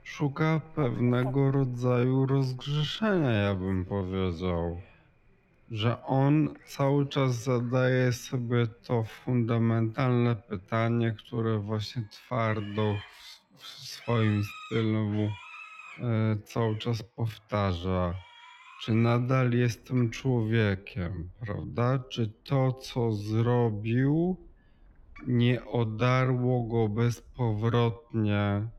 szuka pewnego rodzaju rozgrzeszenia, ja bym powiedział. Że on cały czas zadaje sobie to fundamentalne pytanie, które właśnie twardo w swoim stylu cały czas powtarza, czy nadal jestem człowiekiem, prawda? Czy to, co zrobił, nie odarło go bezpowrotnie